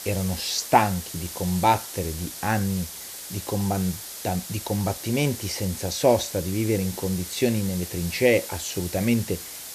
erano stanchi di combattere, di anni di, combat- di combattimenti senza sosta, di vivere in condizioni nelle trincee assolutamente